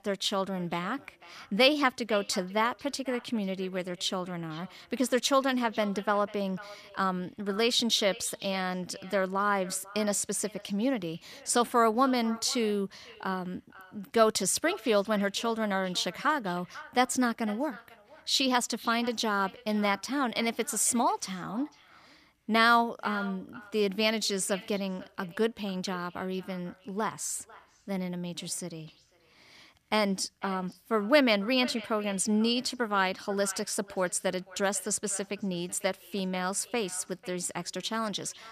their children back, they have to go to that particular community where their children are because their children have been developing um, relationships and their lives in a specific community. So for a woman to um, go to Springfield when her children are in Chicago, that's not going to work. She has to find a job in that town. And if it's a small town, now um, the advantages of getting a good paying job are even less than in a major city and um, for women reentry programs need to provide holistic supports that address the specific needs that females face with these extra challenges